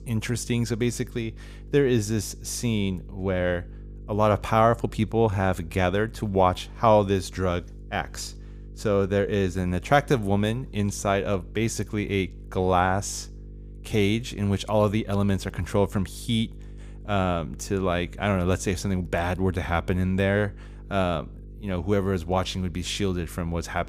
interesting. So basically there is this scene where a lot of powerful people have gathered to watch how this drug acts. So there is an attractive woman inside of basically a glass... Cage in which all of the elements are controlled from heat um, to, like, I don't know, let's say if something bad were to happen in there, um, you know, whoever is watching would be shielded from what's